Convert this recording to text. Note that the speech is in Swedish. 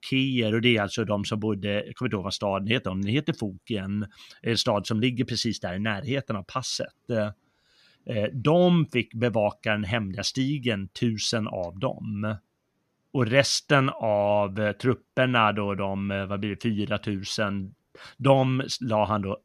och det är alltså de som bodde, jag kommer inte ihåg vad staden heter, om den heter Fokien, är en stad som ligger precis där i närheten av passet. Eh, de fick bevaka den hemliga stigen, tusen av dem. Och resten av eh, trupperna då, de var blir 4 tusen de la han då